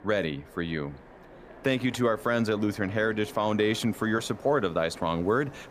ready for you. Thank you to our friends at Lutheran Heritage Foundation for your support of Thy Strong Word.